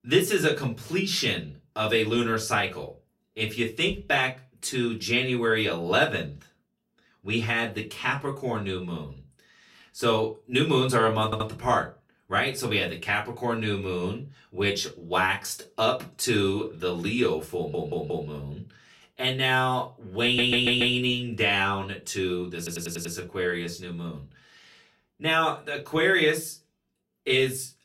This is a completion of a lunar cycle. If you think back to January 11th, we had the Capricorn new moon. So, new moons are a month apart, right? So we had the Capricorn new moon which waxed up to the Leo full moon and now waning down to this Aquarius new moon. Now, Aquarius is